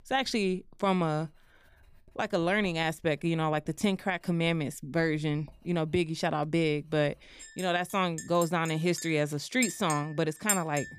It's actually from a, like a learning aspect you know like the 10 crack commandments version you know biggie shout out big but you know that song goes down in history as a street song but it's kind of like